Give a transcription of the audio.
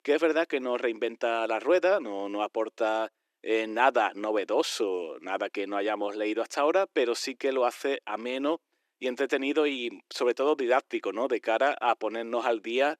que es verdad que no reinventa la rueda, no, no aporta eh, nada novedoso, nada que no hayamos leído hasta ahora, pero sí que lo hace ameno. Y entretenido y sobre todo didáctico ¿no? de cara a ponernos al día